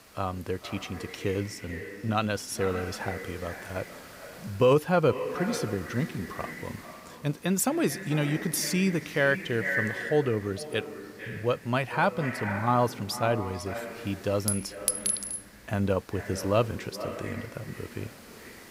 Um, they're teaching to kids, and not necessarily always happy about that. Both have a pretty severe drinking problem, and, and in some ways, you know, you could see the character from the holdovers at what might happen to Miles from Sideways if he doesn't end up with his love interest at the end of that movie.